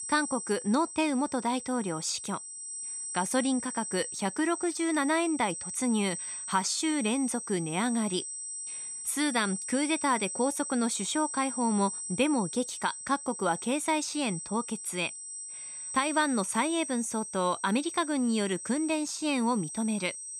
韓国、ノ・テウ元大統領死去。ガソリン価格167円台突入、8週連続値上がり。スーダン、クーデターで高速の首相解放もデモ激化、各国は経済支援凍結へ。台湾の蔡英文総統、アメリカ軍による訓練支援を認める